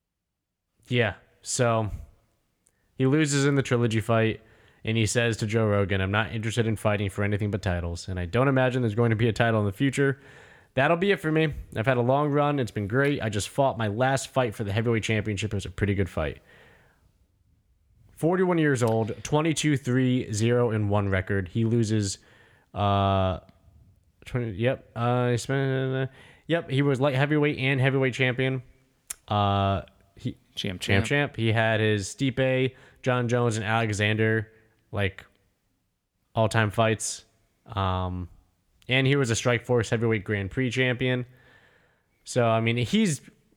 yeah, so he loses in the trilogy fight, and he says to Joe Rogan, I'm not interested in fighting for anything but titles. And I don't imagine there's going to be a title in the future. That'll be it for me. I've had a long run. It's been great. I just fought my last fight for the heavyweight championship. It was a pretty good fight. 41 years old, 22 3, 0 and 1 record. He loses uh 20 yep. Uh yep, he was light heavyweight and heavyweight champion. Uh he champ, champ, yeah. champ. He had his steepe John Jones, and Alexander, like all time fights. Um and he was a Strike Force Heavyweight Grand Prix champion. So I mean he's